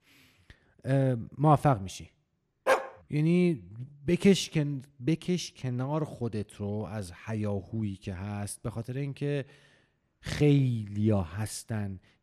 موفق میشی یعنی بکش, کن... بکش کنار خودت رو از حیاهویی که هست به خاطر اینکه خیلی ها هستن